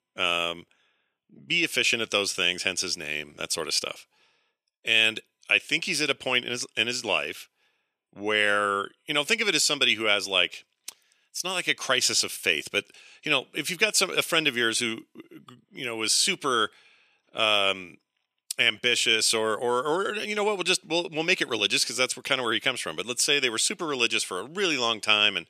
be efficient at those things, hence his name, that sort of stuff. And I think he's at a point in his in his life where, you know, think of it as somebody who has like it's not like a crisis of faith but you know if you've got some a friend of yours who you know was super um, ambitious or, or or you know what will just we'll, we'll make it religious because that's kind of where he comes from but let's say they were super religious for a really long time and